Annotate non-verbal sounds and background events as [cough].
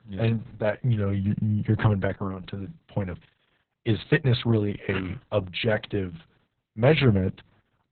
yeah. and that you know you, you're coming back around to the point of is fitness really a [laughs] objective measurement